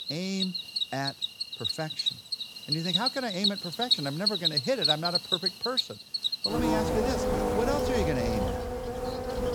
aim at perfection. And you think, how can I aim at perfection? I'm never going to hit it. I'm not a perfect person. Well, let me ask you this what else are you going to aim at?